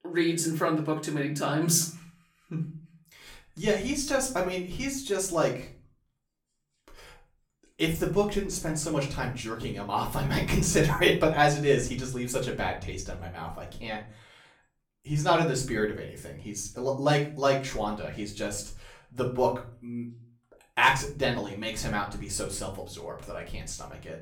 reads in front of the book too many times yeah he's just i mean he's just like if the book didn't spend so much time jerking him off i might consider it but as it is he just leaves such a bad taste on my mouth i can't he's not in the spirit of anything he's like like schwanda he's just the book accidentally makes him out to be so self-absorbed that I can't stomach it.